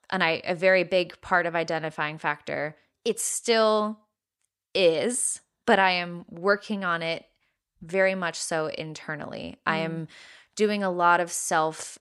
an, I, a very big part of identifying factor. It still is, but I am working on it very much so internally. Mm. I am doing a lot of self